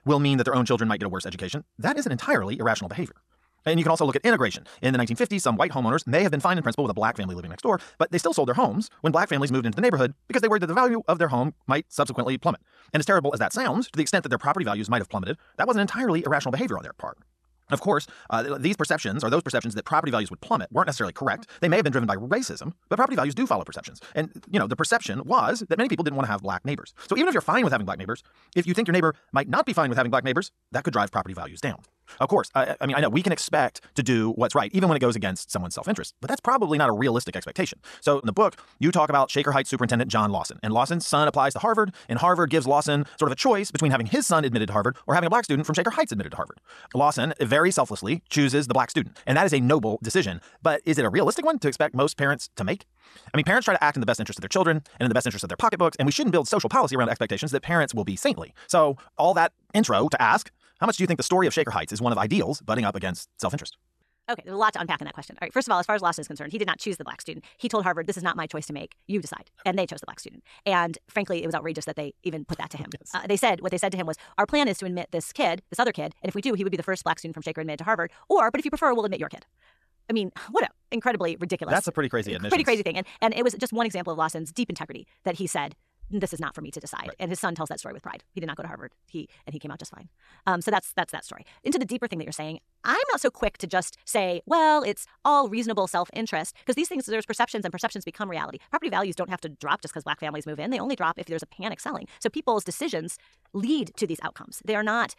will mean that their own children might get a worse education, that isn't entirely irrational behavior. And you can also look at integration. In the 1950s, some white homeowners may have been fine in principle with a black family living next door, but they still sold their homes when black families moved into the neighborhood because they worried that the value of their home might subsequently plummet. And as terrible as that sounds, to the extent that their property values might have plummeted, that wasn't entirely irrational behavior on their part. Of course, uh, these perceptions or those perceptions that property values would plummet weren't necessarily correct. They may have been driven by racism, but property values do follow perceptions. And you know, the perception was that many people didn't want to have black neighbors. So even if you're fine with having black neighbors, if you think your neighbor might not be fine with having black neighbors, that could drive property values down. Of course, I, I mean, I know we can expect to do what's right, even when it goes against someone's self interest, but that's probably not a realistic expectation. So, in the book, you talk about Shaker Heights superintendent John Lawson, and Lawson's son applies to Harvard, and Harvard gives Lawson sort of a choice between having his son admitted to Harvard or having a black student from Shaker Heights admitted to Harvard. Lawson very selflessly chooses the black student, and that is a noble decision. But is it a realistic one to expect most parents to make? I mean, parents try to act in the best interest of their children and in the best interest of their pocketbooks, and we shouldn't build social policy around expectations that parents will be saintly. So, all that intro to ask, how much do you think the story of Shaker Heights is one of ideals butting up against self interest? okay there's a lot to unpack in that question all right first of all as far as lawson is concerned he did not choose the black student he told harvard this is not my choice to make you decide okay. and they chose the black student and frankly it was outrageous that they even put that to him yes. uh, they said what they said to him was our plan is to admit this kid this other kid and if we do he would be the first black student from shaker admitted to harvard or but if you prefer we'll admit your kid i mean what a incredibly ridiculous that's a pretty crazy admission pretty admissions. crazy thing and and it was just one example of Lawson's deep integrity that he said this is not for me to decide right. and his son tells that story with pride he did not go to harvard he and he came out just fine um so that's that's that story into the deeper thing that you're saying i'm not so quick to just say well it's all reasonable self interest, because these things, there's perceptions and perceptions become reality. Property values don't have to drop just because black families move in, they only drop if there's a panic selling. So people's decisions lead to these outcomes they are not